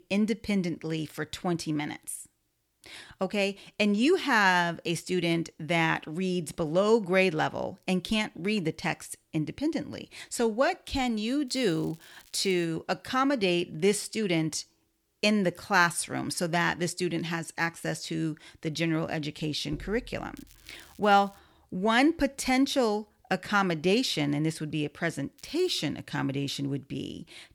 independently for 20 minutes okay and you have a student that reads below grade level and can't read the text independently so what can you do to accommodate this student in the classroom so that the student has access to the general education curriculum well one potential accommodation, and this would be a presentation accommodation, would be